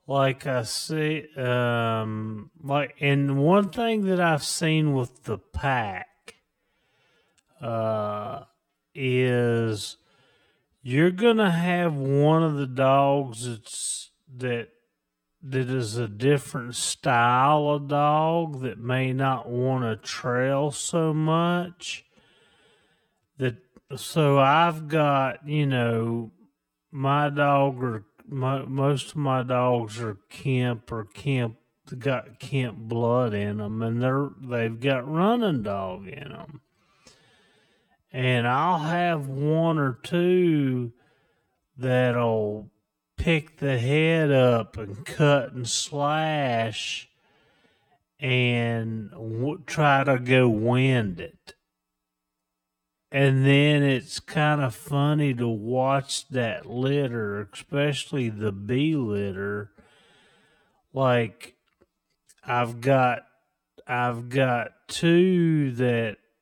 like i say, um like and one thing that i've seen with the pack uh is you're gonna have one of the dogs that's that that is a different style of dog that may not want to trail so much that so i've got you know my dog or my, most of my dogs are kemp or kemp got kemp blood in them and they're they've got running dog in them and i'll have one or two that'll pick the head up and cut and slash and w- try to go wind it and then it's kind of funny to watch that litter especially the bee litter like i've got i've got two that